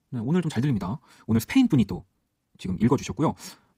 네, 오늘 좀잘 들립니다. 오늘 스페인 분이 또 지금 읽어주셨고요.